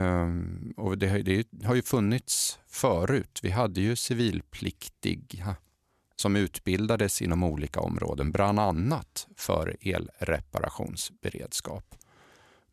Och det har ju funnits förut. Vi hade ju civilpliktiga som utbildades inom olika områden, bland annat för elreparationsberedskap.